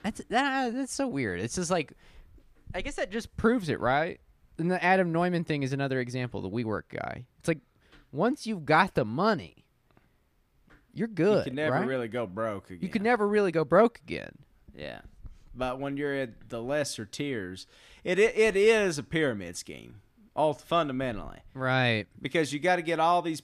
that, that's so weird. It's just like, I guess that just proves it, right? And the Adam Neumann thing is another example. The We Work guy. It's like. Once you've got the money, you're good. You can never right? really go broke again. You can never really go broke again. Yeah, but when you're at the lesser tiers, it it, it is a pyramid scheme, all fundamentally. Right, because you got to get all these